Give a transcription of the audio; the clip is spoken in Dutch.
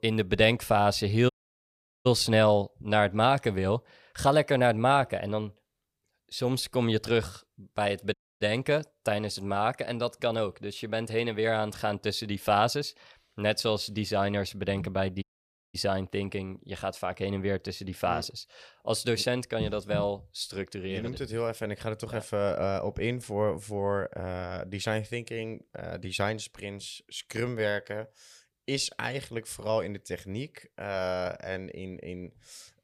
in de bedenkfase heel snel naar het maken wil, ga lekker naar het maken. En dan soms kom je terug bij het bedenken tijdens het maken en dat kan ook. Dus je bent heen en weer aan het gaan tussen die fases. Net zoals designers bedenken bij design thinking, je gaat vaak heen en weer tussen die fases. Als docent kan je dat wel structureren. Je noemt het heel even, en ik ga er toch ja. even uh, op in voor, voor uh, design thinking, uh, design sprints, scrum werken, is eigenlijk vooral in de techniek uh, en in, in